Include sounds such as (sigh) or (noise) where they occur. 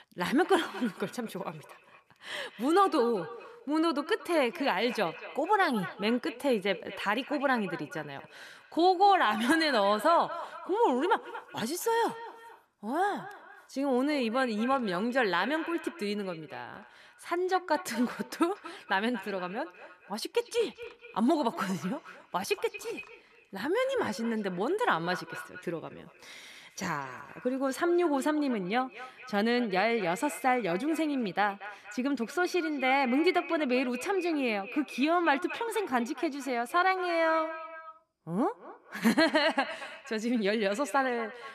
라면 끓여먹는 걸참 좋아합니다. 문어도, 문어도 끝에 그 알죠? 꼬부랑이, 맨 끝에 이제 다리 꼬부랑이들 있잖아요. 그거 라면에 넣어서 국물 우리면 맛있어요. 와. 지금 오늘 이번 이맘 명절 라면 꿀팁 드리는 겁니다. 산적 같은 것도 라면 들어가면 맛있겠지? 안 먹어봤거든요. 맛있겠지? 라면이 맛있는데 뭔들 안 맛있겠어요, 들어가면. 자, 그리고 3653님은요. 저는 16살 여중생입니다. 지금 독서실인데 뭉디 덕분에 매일 우참 중이에요. 그 귀여운 말투 평생 간직해 주세요. 사랑해요. 어? (laughs) 저 지금 16살을,